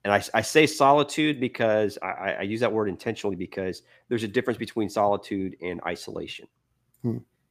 and I I say solitude because I, I use that word intentionally, because there's a difference between solitude and isolation. Mm.